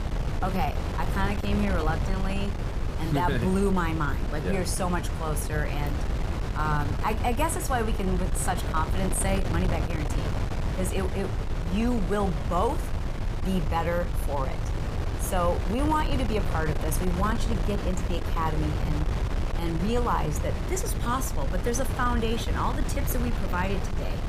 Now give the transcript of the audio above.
okay i kind of came here reluctantly and that blew my mind like yeah. we are so much closer and um, I, I guess that's why we can with such confidence say money back guarantee because it, it you will both be better for it so we want you to be a part of this we want you to get into the academy and and realize that this is possible but there's a foundation all the tips that we provided today